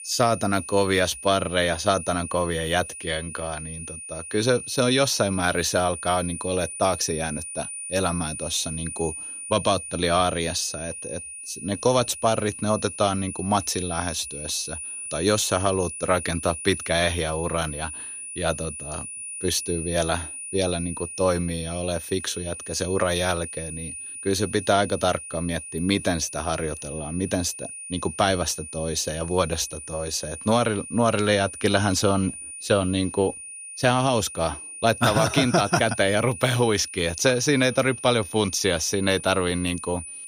saatana kovia sparreja, saatana kovia jätkienkaan, niin tota, kyllä se, se on jossain määrin, se alkaa niinku taakse jäänyt elämää tuossa niin vapauttelija-arjessa. ne kovat sparrit, ne otetaan niin matsin lähestyessä. Tai jos sä haluat rakentaa pitkä ehjä uran ja, ja tota, pystyy vielä, vielä niin toimii ja ole fiksu jätkä se uran jälkeen, niin kyllä se pitää aika tarkkaan miettiä, miten sitä harjoitellaan, miten sitä niin päivästä toiseen ja vuodesta toiseen. Et nuorille, nuorille, jätkillähän se on, se on, niin kuin, on hauskaa, Laittaa vaan kintaat käteen ja rupee huiskiin. Siinä ei tarvitse paljon funtsia, siinä ei tarvitse niinku